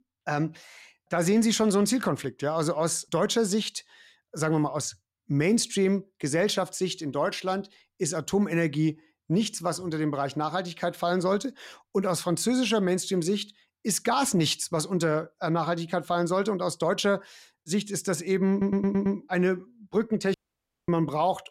Ähm, da sehen Sie schon so einen Zielkonflikt, ja. Also aus deutscher Sicht, sagen wir mal aus Mainstream-Gesellschaftssicht in Deutschland ist Atomenergie nichts, was unter dem Bereich Nachhaltigkeit fallen sollte. Und aus französischer Mainstream-Sicht ist Gas nichts, was unter Nachhaltigkeit fallen sollte. Und aus deutscher Sicht ist das eben eine Brückentechnologie, die man braucht,